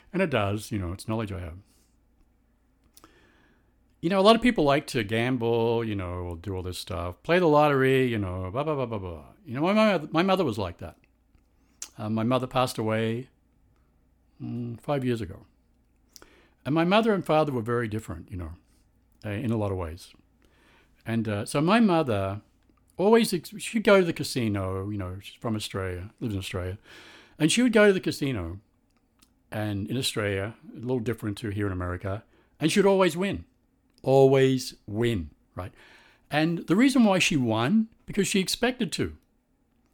and it does. You know, it's knowledge I have. You know, a lot of people like to gamble. You know, or do all this stuff, play the lottery. You know, blah blah blah blah blah. You know, my my mother was like that. Uh, my mother passed away mm, five years ago, and my mother and father were very different. You know. In a lot of ways, and uh, so my mother always she'd go to the casino. You know, she's from Australia, lives in Australia, and she would go to the casino. And in Australia, a little different to here in America, and she'd always win, always win, right? And the reason why she won because she expected to.